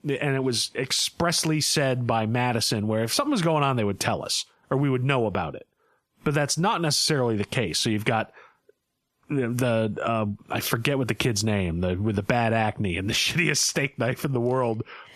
and it was expressly said by Madison where if something was going on they would tell us or we would know about it. But that's not necessarily the case. So you've got the, uh, I forget what the kid's name, the, with the bad acne and the shittiest steak knife in the world